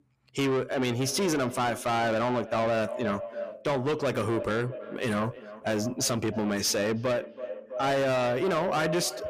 He, I mean, he's he teasing I'm five five. that I'm five five. I don't look all that, you know, don't look like a hooper, you know, as some people may say, but. I uh, you know I just